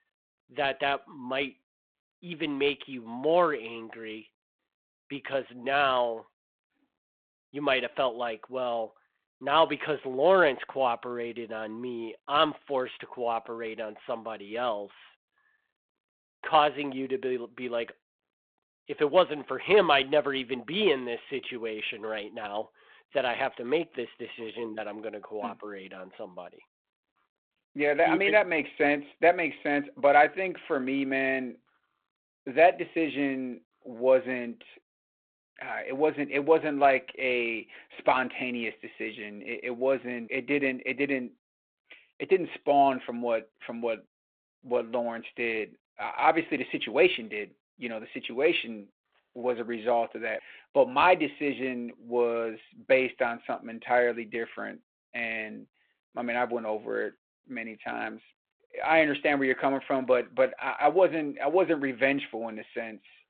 that that might even make you more angry, because now you might have felt like, well. Now, because Lawrence cooperated on me, I'm forced to cooperate on somebody else, causing you to be be like, if it wasn't for him, I'd never even be in this situation right now. That I have to make this decision that I'm going to cooperate on somebody. Yeah, that, even- I mean that makes sense. That makes sense. But I think for me, man, that decision wasn't. Uh, it wasn't it wasn't like a spontaneous decision it, it wasn't it didn't it didn't it didn't spawn from what from what what lawrence did uh, obviously the situation did you know the situation was a result of that but my decision was based on something entirely different and i mean i've went over it many times i understand where you're coming from but but i, I wasn't i wasn't revengeful in a sense